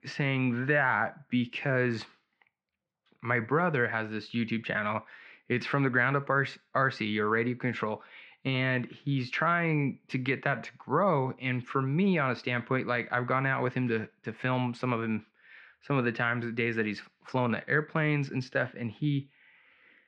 saying that because my brother has this youtube channel it's from the ground up RC, rc your radio control and he's trying to get that to grow and for me on a standpoint like i've gone out with him to, to film some of him some of the times the days that he's flown the airplanes and stuff and he